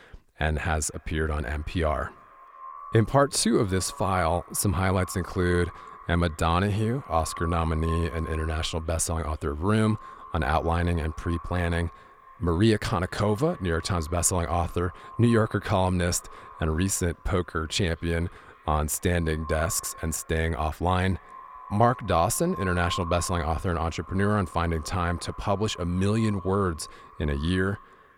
and has appeared on NPR. In part two of this file, some highlights include Emma Donahue, Oscar nominee and international bestselling author of Room, on outlining and pre planning. Maria Konakova, New York Times bestselling author, New Yorker columnist, and recent poker champion on standing desks and staying offline. Mark Dawson, international bestselling author and entrepreneur on finding time to publish a million words in a year.